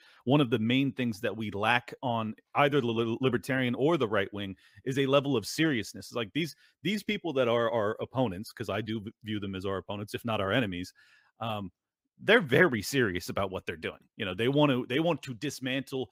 one of the main things that we lack on either the libertarian or the right wing is a level of seriousness. It's like these these people that are our opponents because I do view them as our opponents, if not our enemies. Um, they're very serious about what they're doing. You know, they want to they want to dismantle